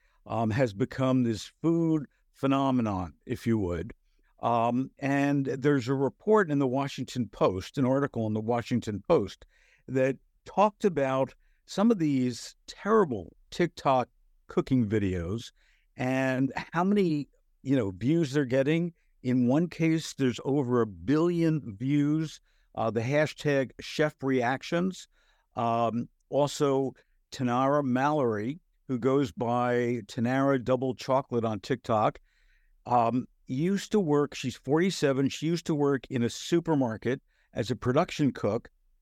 um, has become this food phenomenon, if you would. Um, and there's a report in the Washington Post, an article in the Washington Post, that talked about some of these terrible TikTok. Cooking videos and how many you know views they're getting. In one case, there's over a billion views. Uh, the hashtag chef reactions. Um, also, Tanara Mallory, who goes by Tanara Double Chocolate on TikTok, um, used to work. She's forty-seven. She used to work in a supermarket as a production cook,